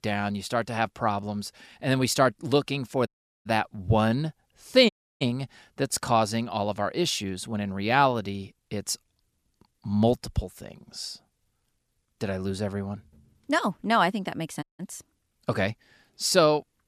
down you start to have problems and then we start looking for that one thing that's causing all of our issues when in reality it's multiple things Did I lose everyone No no I think that makes sense Okay so